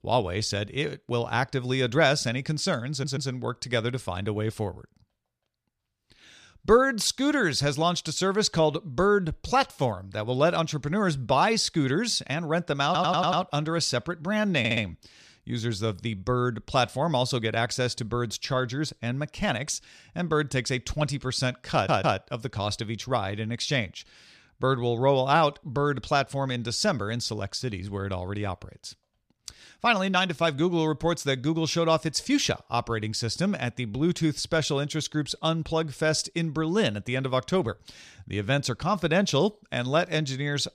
Huawei said it will actively address any concerns and work together to find a way forward. Bird Scooters has launched a service called Bird Platform that will let entrepreneurs buy scooters and rent them out under a separate brand name. Users of the Bird Platform also get access to Bird's chargers and mechanics, and Bird takes a 20% cut of the cost of each ride in exchange. Bird will roll out Bird Platform in December in select cities where it already operates. Finally, 9-5 Google reports that Google showed off its Fuchsia operating system at the Bluetooth Special Interest Group's Unplug Fest in Berlin at the end of October. The events are confidential and let engineers